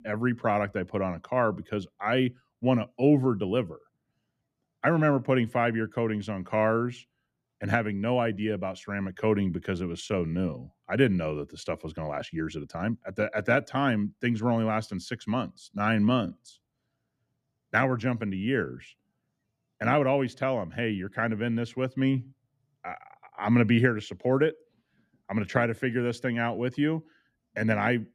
every product I put on a car because I want to over deliver. I remember putting five year coatings on cars and having no idea about ceramic coating because it was so new. I didn't know that the stuff was going to last years at a time. At, the, at that time, things were only lasting six months, nine months now we're jumping to years and i would always tell them hey you're kind of in this with me I, i'm going to be here to support it i'm going to try to figure this thing out with you and then i